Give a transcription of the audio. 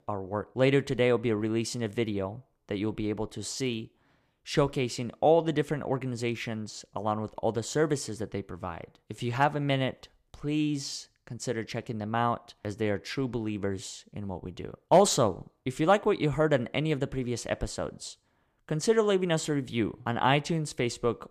our work. Later today, I'll be releasing a video that you'll be able to see, showcasing all the different organizations along with all the services that they provide. If you have a minute, please consider checking them out as they are true believers in what we do. Also, if you like what you heard on any of the previous episodes, Consider leaving us a review on iTunes, Facebook,